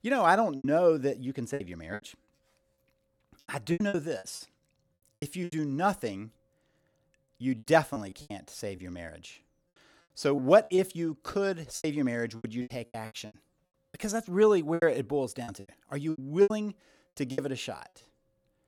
You know, I don't know that you can save your marriage. I do know this if you do nothing, you definitely can't save your marriage. So, what if you could save your marriage? Would you take action? Because that's really where it boils down to. Are you willing to give it a shot?